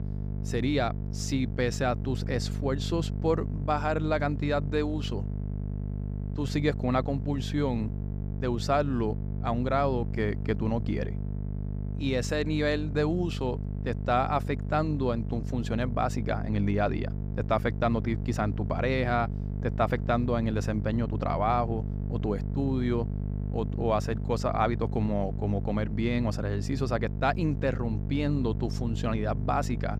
sería si pese a tus esfuerzos por bajar la cantidad de uso, tú sigues con una compulsión de usarlo a un grado que, que tú no quieres. Y ese nivel de uso te está afectando en tus funciones básicas en el día a día. Te está afectando quizás en tu pareja, te está afectando en el desempeño de tu trabajo, o tu estudio, o, o hacer cosas, hábitos como, como comer bien o hacer ejercicio, o sea, que está interrumpiendo tu funcionalidad básica